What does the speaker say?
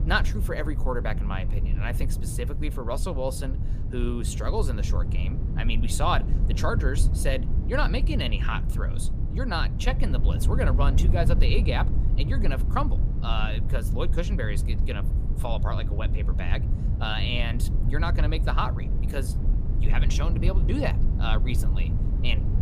not true for every quarterback in my opinion and i think specifically for russell wilson who struggles in the short game i mean we saw it the chargers said you're not making any hot throws you're not checking the blitz we're gonna run two guys up the a gap and you're gonna f- crumble uh because lloyd cushionberry is g- gonna fall apart like a wet paper bag uh, and you're not going to make the hot read because you haven't shown to be able to do that uh, recently. And